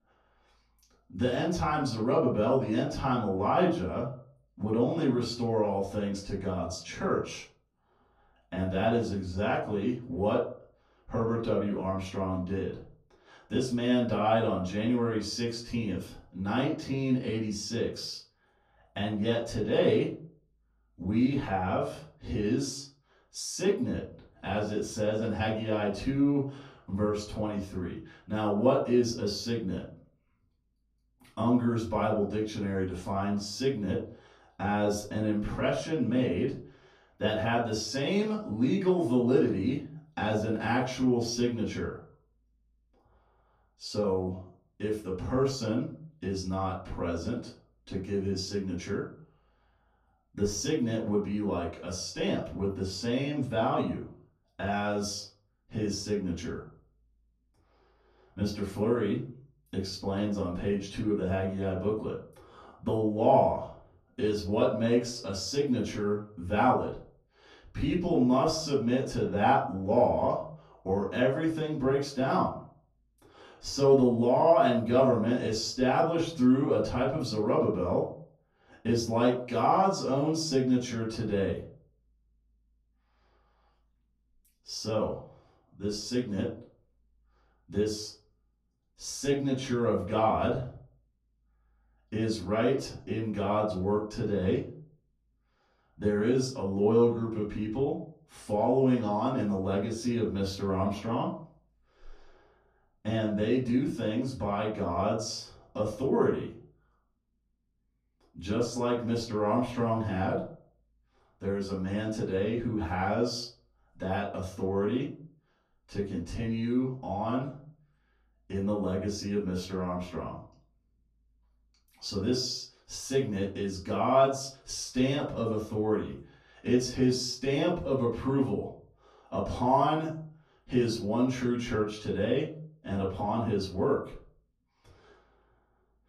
the end time Zerubbabel, the end time Elijah, would only restore all things to God's church. And that is exactly what Herbert W. Armstrong did. This man died on January 16th, 1986. And yet today we have his signet, as it says in Haggai 2. Verse 23. Now, what is a signet? Unger's Bible Dictionary defines signet as an impression made that had the same legal validity as an actual signature. So, if the person is not present to give his signature, the signet would be like a stamp with the same value as his signature. Mr. Flurry explains on page two of the Haggai booklet: the law is what makes a signature valid. People must submit to that law, or everything breaks down. So the law and government established through a type of Zerubbabel is like God's own signature today. So, this signet, this. Signature of God is right in God's work today. There is a loyal group of people following on in the legacy of Mr. Armstrong, and they do things by God's authority. Just like Mr. Armstrong had, there is a man today who has that authority to continue on. In the legacy of Mr. Armstrong. So, this signet is God's stamp of authority. It's his stamp of approval upon his one true church today and upon his work.